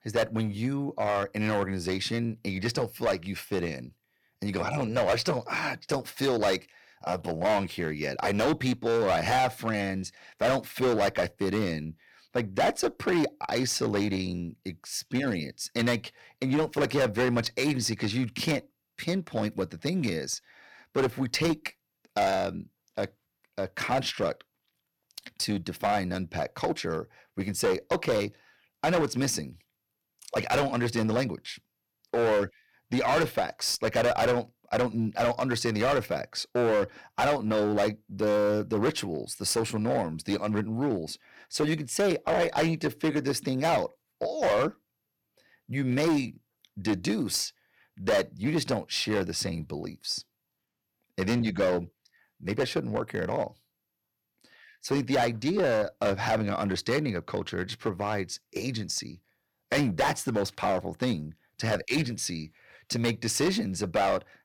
is that when you are in an organization and you just don't feel like you fit in. And you go, I don't know. I just don't, I just don't feel like I belong here yet. I know people and I have friends. If I don't feel like I fit in, like that's a pretty isolating experience. And like, and you don't feel like you have very much agency because you can't pinpoint what the thing is. But if we take um, a a construct to define unpack culture, we can say, okay, I know what's missing. Like I don't understand the language. Or the artifacts like I don't I don't, I don't I don't understand the artifacts or i don't know like the the rituals the social norms the unwritten rules so you could say all right i need to figure this thing out or you may deduce that you just don't share the same beliefs and then you go maybe i shouldn't work here at all so I think the idea of having an understanding of culture just provides agency I and mean, that's the most powerful thing to have agency to make decisions about